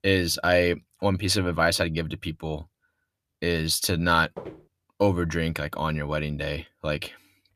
Is I one piece of advice I'd give to people is to not over drink like on your wedding day. Like